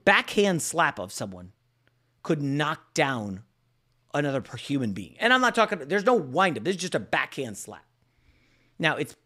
backhand slap of someone could knock down another human being. And I'm not talking, there's no windup. This is just a backhand slap. Now, it's